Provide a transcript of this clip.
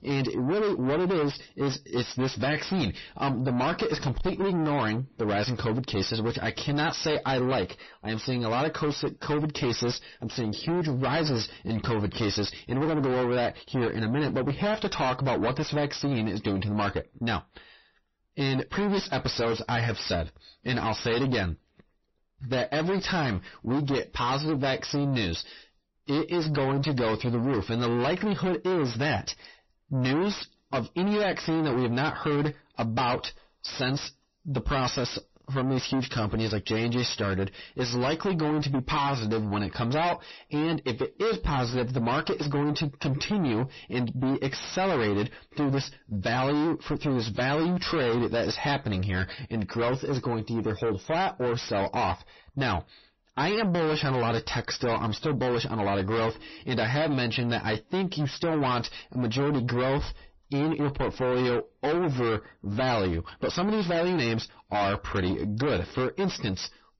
and really what it is is it's this vaccine um, the market is completely ignoring the rise in covid cases which i cannot say i like i am seeing a lot of covid cases i'm seeing huge rises in covid cases and we're going to go over that here in a minute but we have to talk about what this vaccine is doing to the market now in previous episodes i have said and i'll say it again that every time we get positive vaccine news it is going to go through the roof and the likelihood is that news of any vaccine that we have not heard about since the process from these huge companies like J&J started is likely going to be positive when it comes out and if it is positive the market is going to continue and be accelerated through this value through this value trade that is happening here and growth is going to either hold flat or sell off now I am bullish on a lot of tech still. I'm still bullish on a lot of growth and I have mentioned that I think you still want a majority growth in your portfolio over value. But some of these value names are pretty good. For instance,